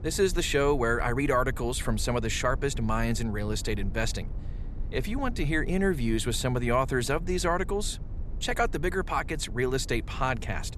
This is the show where I read articles from some of the sharpest minds in real estate investing. If you want to hear interviews with some of the authors of these articles, check out the Bigger Pockets Real Estate Podcast,